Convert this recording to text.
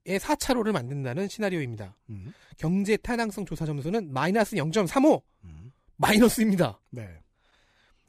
4차로를 만든다는 시나리오입니다. 음. 경제 타당성조사점수는 마이너스 0.35! 음. 마이너스입니다. 네.